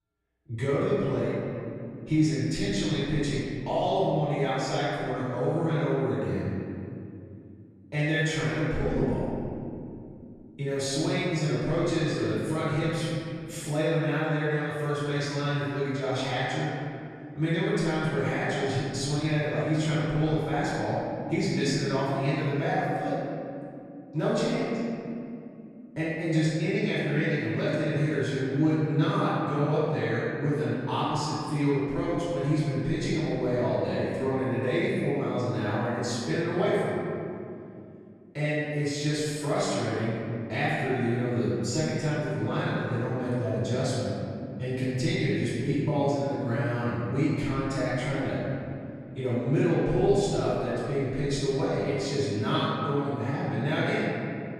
go to the plate. He's intentionally pitching all of them on the outside corner over and over again. And they're trying to pull the ball. You know, swings and approaches, there the front hips flailing out of there down the first baseline. If you look at Josh Hatcher, I mean, there were times where Hatcher's swinging at it like he's trying to pull the fastball. He's missing it off the end of the bat a foot. No chance. And, and just inning after inning of left-handed hitters who would not go up there with an opposite field approach when he's been pitching them away all day, throwing it at 84 miles an hour, and it's spinning away from them and it's just frustrating after the you know the second time through the lineup that they don't make that adjustment and continue to just beat balls into the ground and weak contact trying to you know middle pull stuff that's being pitched away it's just not going to happen now again